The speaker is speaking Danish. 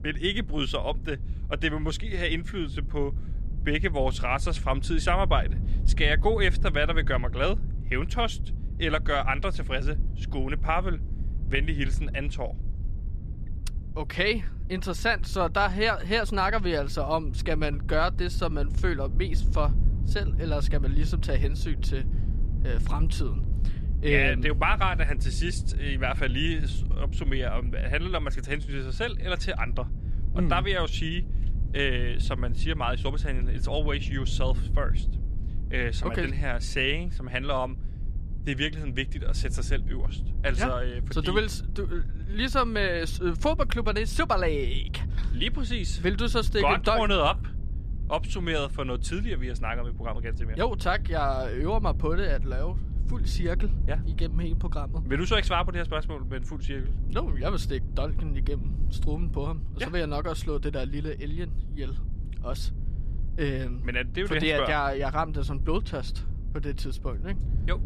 vil ikke bryde sig om det, og det vil måske have indflydelse på begge vores rassers fremtidige samarbejde. Skal jeg gå efter, hvad der vil gøre mig glad? tost, Eller gøre andre tilfredse? Skåne Pavel. Vendelig hilsen, Antor. Okay, interessant. Så der her, her, snakker vi altså om, skal man gøre det, som man føler mest for selv, eller skal man ligesom tage hensyn til øh, fremtiden? Ja, æm... det er jo meget rart, at han til sidst i hvert fald lige opsummerer, om det handler om, at man skal tage hensyn til sig selv eller til andre. Mm-hmm. Og der vil jeg jo sige, øh, som man siger meget i Storbritannien, it's always yourself first. Øh, som okay. er den her saying, som handler om, det er virkelig vigtigt at sætte sig selv øverst. Altså, ja, øh, fordi... så du vil s- du, ligesom øh, s- fodboldklubberne i League. Lige præcis. Vil du så stikke en en døgn? Godt op. Opsummeret for noget tidligere, vi har snakket om i programmet igen til mere. Jo tak, jeg øver mig på det at lave fuld cirkel ja. igennem hele programmet. Vil du så ikke svare på det her spørgsmål med en fuld cirkel? Nå, no, jeg vil stikke dolken igennem strummen på ham. Og ja. så vil jeg nok også slå det der lille alien ihjel også. Øh, Men er det, det, er jo fordi, det, at jeg, jeg ramte sådan en på det tidspunkt, ikke? Jo.